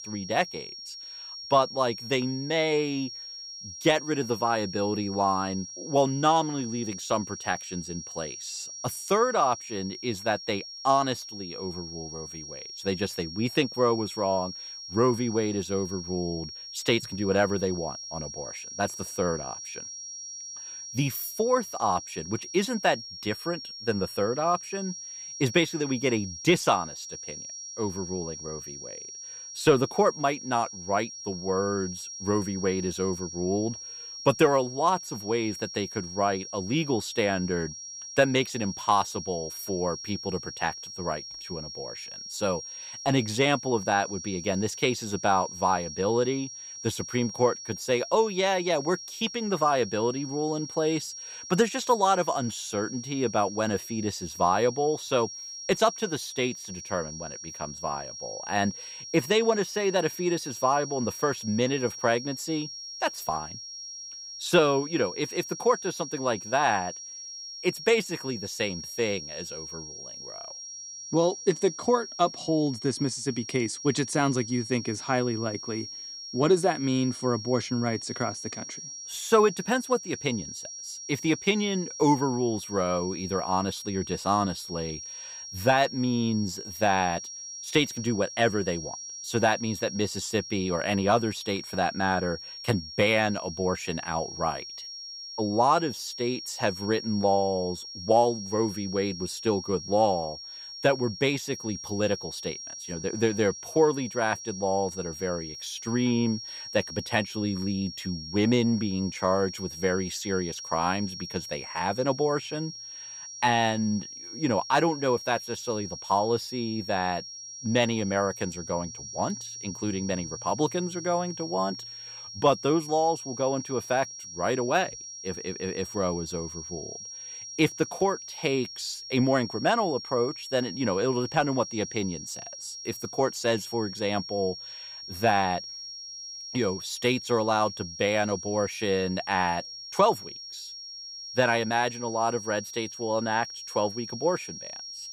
3 decades but like they may Get rid of the viability line while nominally leaving some protections in place. A third option is that they honestly overrule Roe v. Wade. So they just say, We think Roe was wrong. Roe v. Wade is overruled. States can do whatever they want on abortion. That's the third option. The fourth option, which isn't that different than the third option, is basically that we get a dishonest opinion overruling Roe v. Wade. So the court might not write the words Roe v. Wade is overruled, but there are lots of ways that they could write a legal standard that makes it impossible for people to protect the right to an abortion. So an example of that would be again this case is about viability. The Supreme Court could say, "Oh yeah, yeah, we're keeping the viability rule in place, but there's just a lot of uncertainty about when a fetus is viable." So it's up to the states to determine when it becomes viable. And if they want to say that a fetus is viable in the first minute of pregnancy, that's fine. So, you know, if if the court does something like that, it's basically the same thing as overruling Roe. Well, if the court upholds this Mississippi case, which it sounds like you think is highly likely, what does that mean for abortion rights across the country? So it depends what the opinion says. If the opinion overrules Roe either honestly or dishonestly, that means that states can do whatever they want. So that means that Mississippi or any other state for that matter can ban abortion outright. A lot of states have written laws while Roe v. Wade was still good law. That were basically political statements. You know, they're they're poorly drafted laws that are very extreme that could potentially lead to women being charged with very serious crimes because they have an abortion. And you know, I don't know if that's necessarily the policy that many Americans are going to want, including many Republicans are going to want. But those laws will go into effect right away. If, if, if Roe is overruled, if the court takes a more incremental approach, then it, you know it will depend on what the opinion says. If the court says, for example, that you know states are allowed to ban abortion at twelve weeks, then I imagine a lot of red states will enact twelve-week abortion bans.